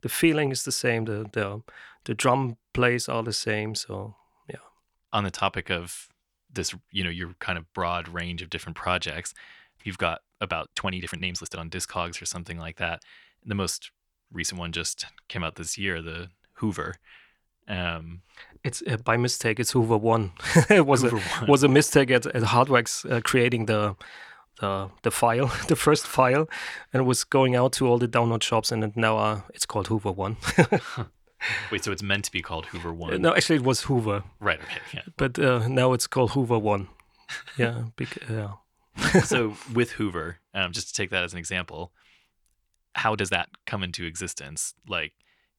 The feeling is the same. The the, the drum plays all the same. So yeah. On the topic of this, you know, your kind of broad range of different projects, you've got about twenty different names listed on discogs or something like that. The most recent one just came out this year. The Hoover. Um, it's uh, by mistake. It's Hoover One. it was a, one. was a mistake at at Hardwax uh, creating the. Uh, the file, the first file, and it was going out to all the download shops, and it now uh, it's called Hoover One. huh. Wait, so it's meant to be called Hoover One? Uh, no, actually, it was Hoover. Right. Okay. Yeah. But uh, now it's called Hoover One. Yeah. big, uh, so with Hoover, um, just to take that as an example, how does that come into existence? Like